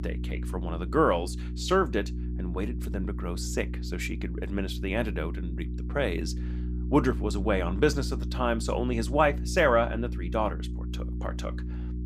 cake for one of the girls, served it, and waited for them to grow sick so she could administer the antidote and reap the praise. Woodruff was away on business at the time, so only his wife, Sarah, and the three daughters partook.